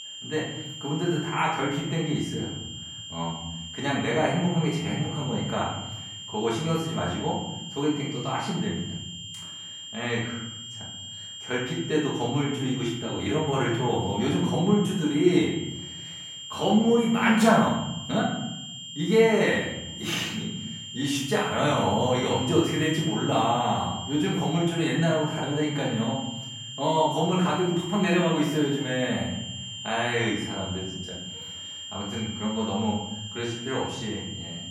근데 그분들도 다 결핍된 게 있어요. 어, 그냥 내가 행복한 게 제일 행복한 거니까 그거 신경 쓰지 마시고 소개팅또 하시면 됩니다. 에이 참 결핍 때도 건물주이고 싶다고 이런 거를 좀 요즘 건물주들이 건물이 많잖아. 어? 이게 이 이게 쉽지 않아요. 이거 언제 어떻게 될지 몰라. 요즘 건물주는 옛날하고 다르다니까요. 어 건물 가격이 팍팍 내려가고 있어요 요즘에. 아이 사람들 진짜. 아무튼 그런 거 너무. 그러실 필요 없이 예